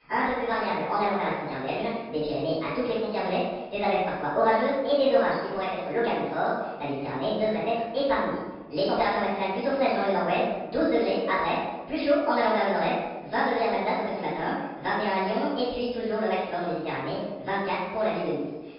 un peu plus variable en allant vers la frontière belge, des Pyrénées à toutes les frontières de l'est, des averses parfois orageuses et des orages qui pourraient être localement forts, la Méditerranée devrait être épargnée. Les températures matinales plutôt fraîches dans le nord-ouest, 12 degrés à Brest, plus chaud en allant vers le nord-est, 20 degrés en Alsace au petit matin, 21 à Lyon et puis toujours le maximum en Méditerranée, 24 pour la ville de Nice.